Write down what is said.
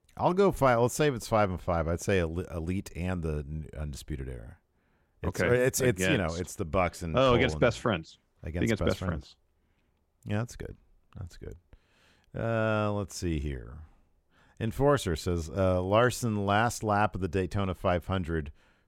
I'll go five. Let's say if it's five on five. I'd say elite and the undisputed era. It's, okay, it's against. it's you know it's the bucks and oh uh, against, against, Be against best, best friends against best friends. Yeah, that's good. That's good. Uh, let's see here. Enforcer says, uh, "Larson last lap of the Daytona 500."